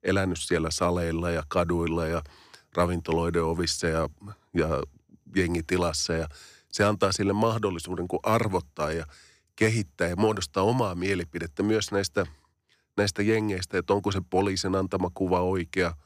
elänyt siellä saleilla ja kaduilla ja ravintoloiden ovissa ja, ja jengitilassa ja se antaa sille mahdollisuuden kun arvottaa ja kehittää ja muodostaa omaa mielipidettä myös näistä, näistä jengeistä, että onko se poliisin antama kuva oikea,